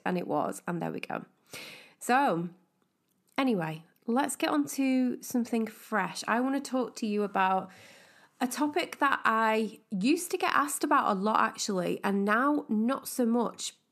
and it was, and there we go. So, anyway, let's get on to something fresh. I want to talk to you about a topic that I used to get asked about a lot, actually, and now not so much,